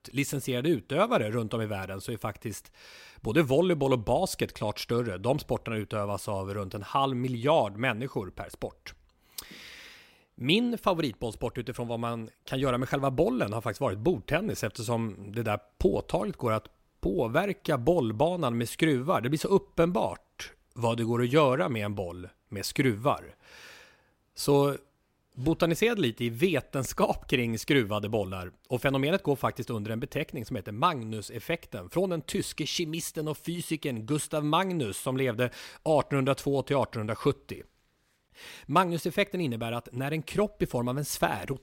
licensierade utövare runt om i världen så är faktiskt både volleyboll och basket klart större. De sporterna utövas av runt en halv miljard människor per sport. Min favoritbollsport utifrån vad man kan göra med själva bollen har faktiskt varit bordtennis eftersom det där påtalet går att påverka bollbanan med skruvar. Det blir så uppenbart vad det går att göra med en boll med skruvar. Så... Botaniserad lite i vetenskap kring skruvade bollar och fenomenet går faktiskt under en beteckning som heter Magnuseffekten från den tyske kemisten och fysikern Gustav Magnus som levde 1802 till 1870. Magnuseffekten innebär att när en kropp i form av en sfär